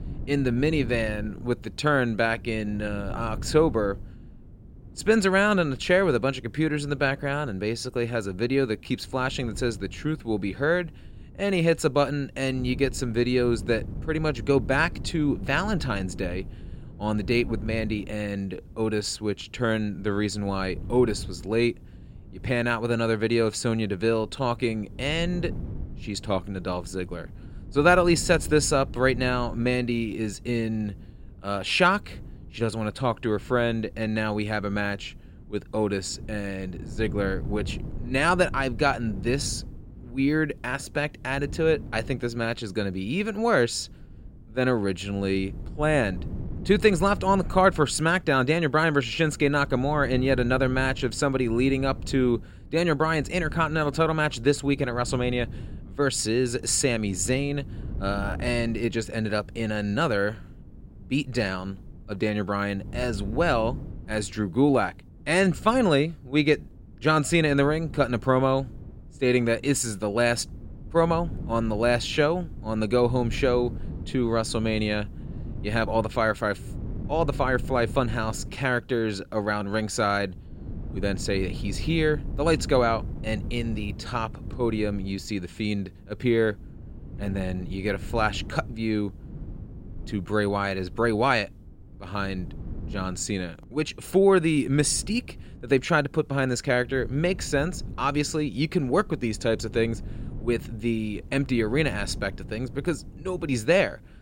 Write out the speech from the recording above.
in the minivan with the turn back in uh, October. Spins around in a chair with a bunch of computers in the background and basically has a video that keeps flashing that says the truth will be heard. And he hits a button, and you get some videos that pretty much go back to Valentine's Day on the date with Mandy and Otis, which turned the reason why Otis was late you pan out with another video of sonia deville talking and she's talking to dolph ziggler so that at least sets this up right now mandy is in uh, shock she doesn't want to talk to her friend and now we have a match with otis and ziggler which now that i've gotten this weird aspect added to it i think this match is going to be even worse than originally planned Two things left on the card for SmackDown Daniel Bryan versus Shinsuke Nakamura, and yet another match of somebody leading up to Daniel Bryan's Intercontinental title match this weekend at WrestleMania versus Sami Zayn. Uh, and it just ended up in another beatdown of Daniel Bryan as well as Drew Gulak. And finally, we get John Cena in the ring, cutting a promo, stating that this is the last promo on the last show, on the go home show to WrestleMania. You have all the firefly all the firefly funhouse characters around ringside who then say that he's here. The lights go out and in the top podium you see the fiend appear and then you get a flash cut view to Bray Wyatt as Bray Wyatt behind John Cena, which for the mystique that they've tried to put behind this character makes sense. Obviously, you can work with these types of things with the empty arena aspect of things because nobody's there.